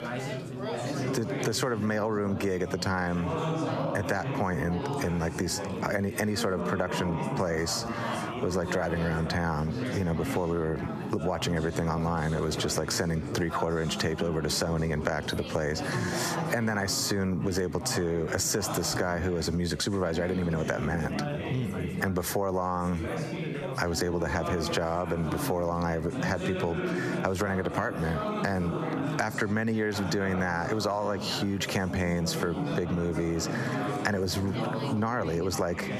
the, the sort of mailroom gig at the time. At that point, in in like these any any sort of production place, was like driving around town. You know, before we were watching everything online, it was just like sending three quarter inch tapes over to Sony and back to the place. Mm. And then I soon was able to assist this guy who was a music supervisor. I didn't even know what that meant. Mm. And before long, I was able to have his job. And before long, I had people. I was running a department. And after many years of doing that, it was all like huge campaigns for big movies. And it was r- gnarly. It was like